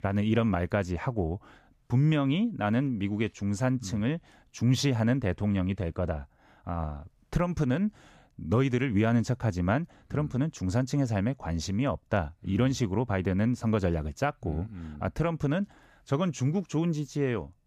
라는 이런 말까지 하고, 분명히 나는 미국의 중산층을 중시하는 대통령이 될 거다. 아, 트럼프는 너희들을 위하는 척 하지만 트럼프는 중산층의 삶에 관심이 없다. 이런 식으로 바이든은 선거 전략을 짰고, 아, 트럼프는 저건 중국 좋은 지지예요.